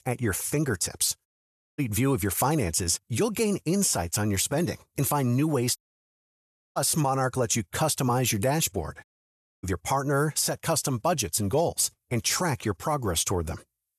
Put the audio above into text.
at your fingertips. complete view of your finances, you'll gain insights on your spending and find new ways Plus, Monarch lets you customize your dashboard, with your partner, set custom budgets and goals, and track your progress toward them.